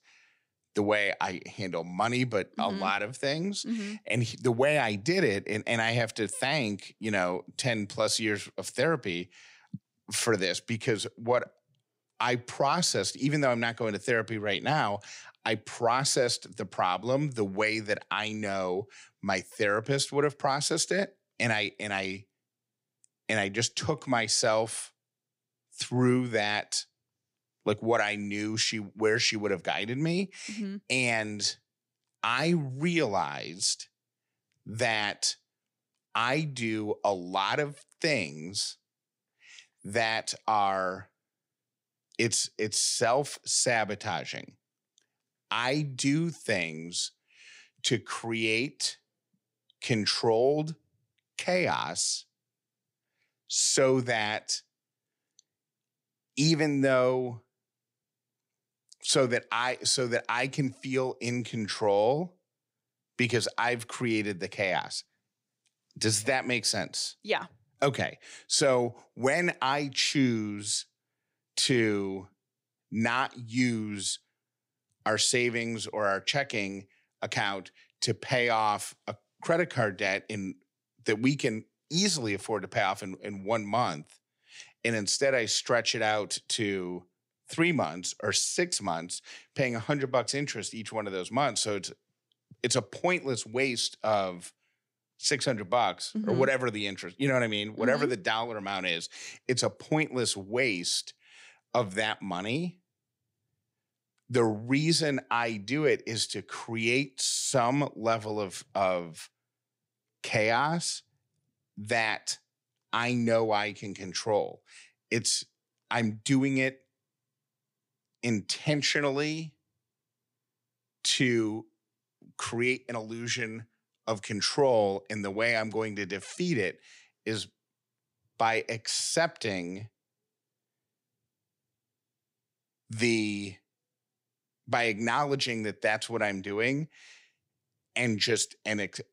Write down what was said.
the way I handle money, but mm-hmm. a lot of things. Mm-hmm. And he, the way I did it, and, and I have to thank, you know, 10 plus years of therapy for this, because what I processed, even though I'm not going to therapy right now, I processed the problem the way that I know my therapist would have processed it. And I, and I, and I just took myself through that. Like what I knew, she where she would have guided me. Mm-hmm. And I realized that I do a lot of things that are it's it's self-sabotaging. I do things to create controlled chaos so that even though. So that I so that I can feel in control because I've created the chaos. Does that make sense? Yeah. Okay. So when I choose to not use our savings or our checking account to pay off a credit card debt in that we can easily afford to pay off in, in one month, and instead I stretch it out to Three months or six months, paying a hundred bucks interest each one of those months. So it's it's a pointless waste of six hundred bucks mm-hmm. or whatever the interest. You know what I mean? Whatever mm-hmm. the dollar amount is, it's a pointless waste of that money. The reason I do it is to create some level of of chaos that I know I can control. It's I'm doing it. Intentionally to create an illusion of control in the way I'm going to defeat it is by accepting the by acknowledging that that's what I'm doing and just and